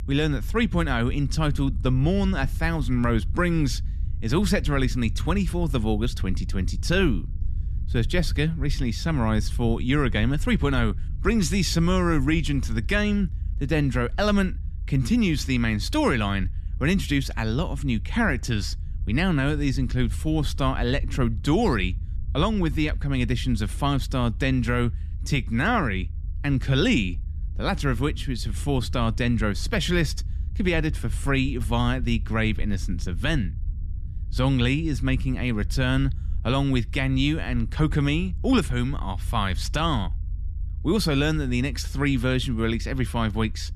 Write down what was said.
we learn that 3.0, entitled The Morn a Thousand Rows Brings, is all set to release on the 24th of August 2022. So as Jessica recently summarized for Eurogamer 3.0, brings the Samura region to the game, the Dendro element, continues the main storyline, it introduce a lot of new characters. We now know that these include 4-star Electro Dory, along with the upcoming additions of 5-star Dendro, Tignari, and Kali. The latter of which, which is a 4 star Dendro specialist, can be added for free via the Grave Innocence event. Li is making a return along with Ganyu and Kokomi, all of whom are 5 star. We also learned that the next 3 versions will release every 5 weeks